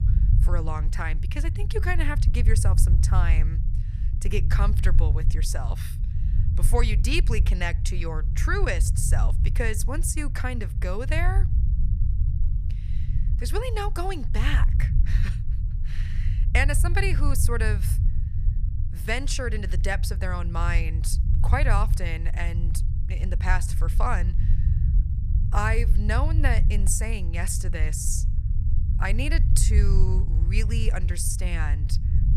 For a long time, because I think you kind of have to give yourself some time to get comfortable with yourself before you deeply connect to your truest self. Because once you kind of go there, there's really no going back. and as somebody who sort of ventured into the depths of their own mind quite often and in the past for fun, I've known that in saying yes to this, I needed to really understand